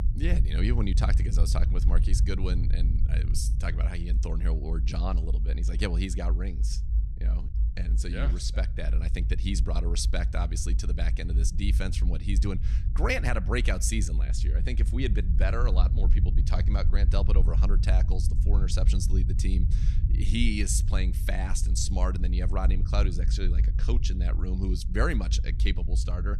Yeah, you know, even when you talk to, because I was talking with Marquise Goodwin, and I was talking about how he and Thornhill or John a little bit, and he's like, "Yeah, well, he's got rings," you know. And so yeah. you respect that. And I think that he's brought a respect, obviously, to the back end of this defense from what he's doing. Grant had a breakout season last year. I think if we had been better, a lot more people would be talking about Grant Delpit. Over 100 tackles, the four interceptions to lead the team. He is playing fast and smart. And then you have Rodney McLeod, who's actually like a coach in that room, who is very much a capable starter.